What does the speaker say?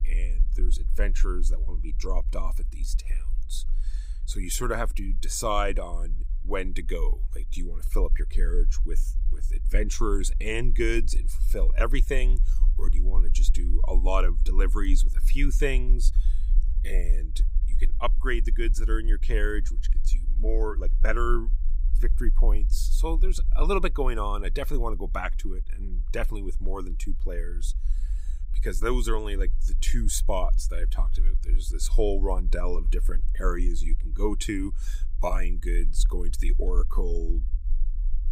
and there's adventurers that want to be dropped off at these towns so you sort of have to decide on when to go like do you want to fill up your carriage with with adventurers and goods and fulfill everything or do you want to just do a lot of deliveries with a few things and you can upgrade the goods that are in your carriage, which gets you more, like better victory points. So there's a little bit going on. I definitely want to go back to it and definitely with more than two players because those are only like the two spots that I've talked about. There's this whole rondelle of different areas you can go to buying goods, going to the Oracle,